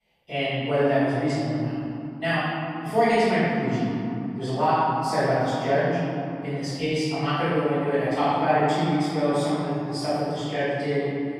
and whether that was reasonable or not? Now, before I get to my conclusion, there's a lot said about this judge. In this case, I'm not gonna go into it. I talked about it two weeks ago, some of the, the stuff that this judge did.